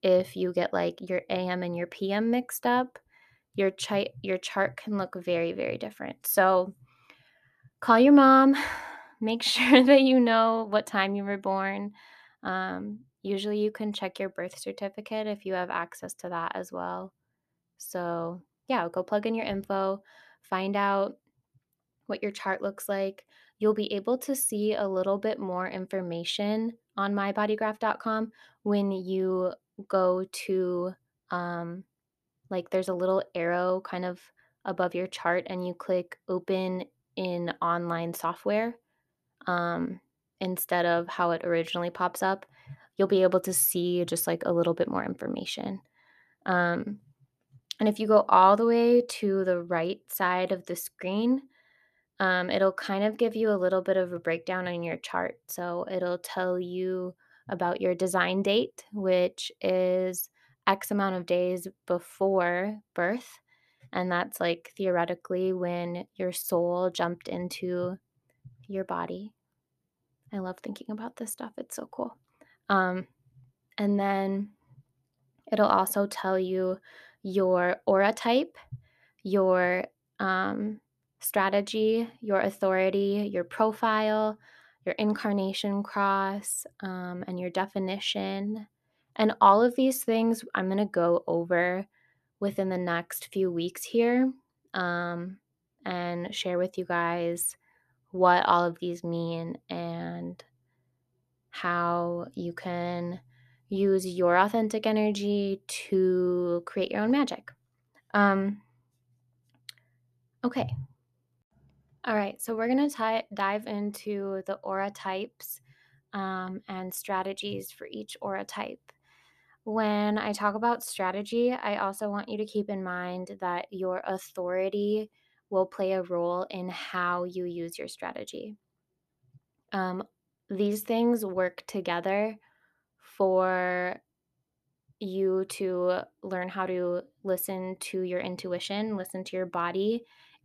if you get like your AM and your PM mixed up, your ch- your chart can look very, very different. So call your mom, make sure that you know what time you were born. Um, usually you can check your birth certificate if you have access to that as well. So yeah, go plug in your info, find out what your chart looks like. You'll be able to see a little bit more information. On mybodygraph.com, when you go to um, like, there's a little arrow kind of above your chart, and you click open in online software um, instead of how it originally pops up, you'll be able to see just like a little bit more information. Um, and if you go all the way to the right side of the screen, um, it'll kind of give you a little bit of a breakdown on your chart. So it'll tell you about your design date, which is X amount of days before birth. And that's like theoretically when your soul jumped into your body. I love thinking about this stuff. It's so cool. Um, and then it'll also tell you your aura type, your. Um, Strategy, your authority, your profile, your incarnation cross, um, and your definition. And all of these things I'm going to go over within the next few weeks here um, and share with you guys what all of these mean and how you can use your authentic energy to create your own magic. Um, okay. All right, so we're going to dive into the aura types um, and strategies for each aura type. When I talk about strategy, I also want you to keep in mind that your authority will play a role in how you use your strategy. Um, these things work together for you to learn how to listen to your intuition, listen to your body.